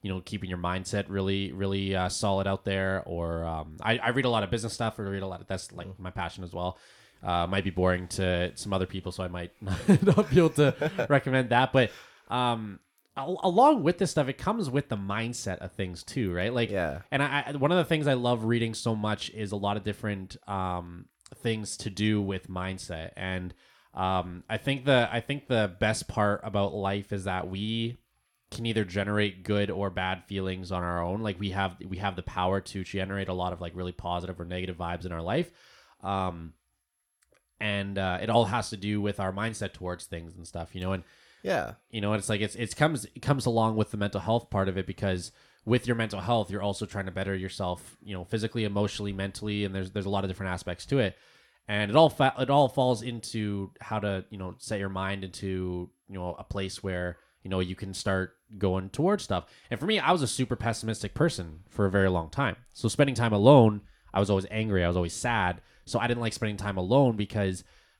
you know keeping your mindset really really uh, solid out there or um, I, I read a lot of business stuff or read a lot of that's like my passion as well uh, might be boring to some other people so i might not be able to recommend that but um, along with this stuff it comes with the mindset of things too right like yeah and i one of the things i love reading so much is a lot of different um things to do with mindset and um i think the i think the best part about life is that we can either generate good or bad feelings on our own like we have we have the power to generate a lot of like really positive or negative vibes in our life um and uh, it all has to do with our mindset towards things and stuff you know and Yeah, you know it's like it's it comes comes along with the mental health part of it because with your mental health, you're also trying to better yourself. You know, physically, emotionally, mentally, and there's there's a lot of different aspects to it, and it all it all falls into how to you know set your mind into you know a place where you know you can start going towards stuff. And for me, I was a super pessimistic person for a very long time. So spending time alone, I was always angry. I was always sad. So I didn't like spending time alone because